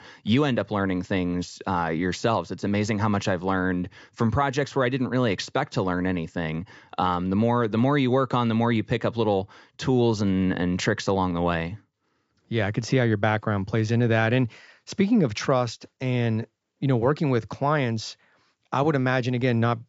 you end up learning things uh, yourselves. It's amazing how much I've learned from projects where I didn't really expect to learn anything. Um, the more the more you work on, the more you pick up little tools and, and tricks along the way. Yeah, I could see how your background plays into that. And speaking of trust and you know working with clients, I would imagine again, not